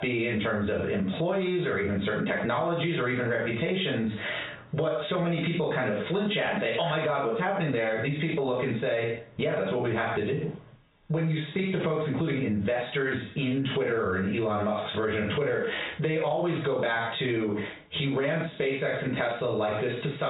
be in terms of employees or even certain technologies or even reputations, what so many people kind of flinch at and say, Oh my God, what's happening there? These people look and say, Yeah, that's what we have to do. When you speak to folks, including investors in Twitter or in Elon Musk's version of Twitter, they always go back to He ran SpaceX and Tesla like this to